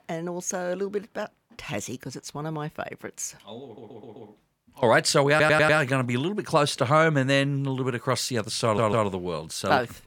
and also a little bit about Tassie because it's one of my favourites. Oh. All right, so we are going to be a little bit close to home and then a little bit across the other side of the world. So both,